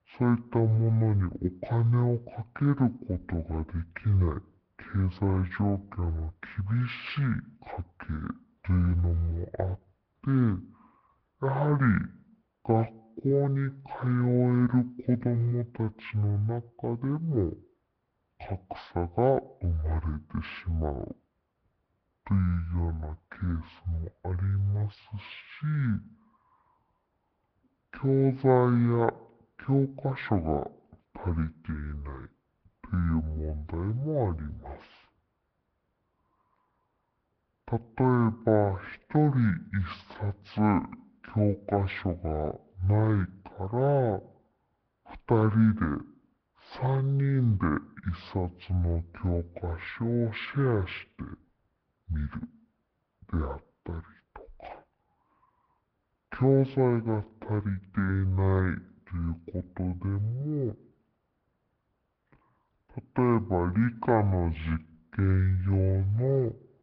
そういったものにお金をかけることができない経済状況の厳しい家計というのもあって、やはり学校に通える子どもたちの中でも格差が生まれてしまうというようなケースもありますし、教材や教科書が足りていないという問題もあります。例えば、一人一冊教科書がないから、二人で、三人で一冊の教科書をシェアしてみるであったりとか、教材が足りていないということでも、例えば理科の実験用の